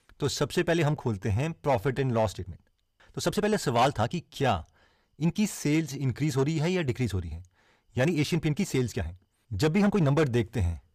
तो सबसे पहले हम खोलते हैं प्रॉफिट एंड लॉस स्टेटमेंट तो सबसे पहले सवाल था कि क्या इनकी सेल्स इंक्रीज हो रही है या डिक्रीज हो रही है यानी एशियन पेंट की सेल्स क्या है जब भी हम कोई नंबर देखते हैं